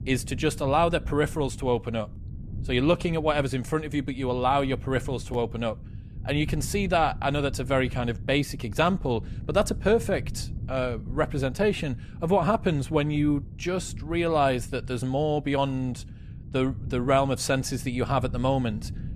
is to just allow their peripherals to open up. So you're looking at whatever's in front of you, but you allow your peripherals to open up, and you can see that. I know that's a very kind of basic example, but that's a perfect uh, representation of what happens when you just realize that there's more beyond the the realm of senses that you have at the moment.